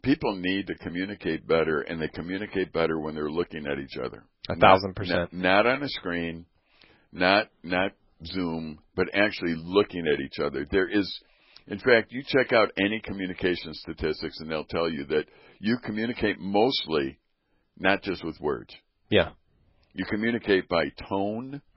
people need to communicate better, and they communicate better when they're looking at each other. A thousand percent, not, not, not on a screen. Not not Zoom, but actually looking at each other. There is in fact you check out any communication statistics and they'll tell you that you communicate mostly not just with words. Yeah. You communicate by tone.